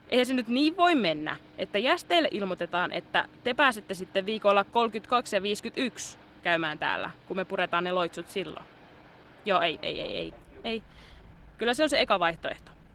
Eihän se nyt niin voi mennä, että jästeille ilmoitetaan, että te pääsette sitten viikolla 32 ja 51 käymään täällä, kun me puretaan ne loitsut silloin. Joo, ei, ei, ei, ei, ei. Kyllä se on se eka vaihtoehto.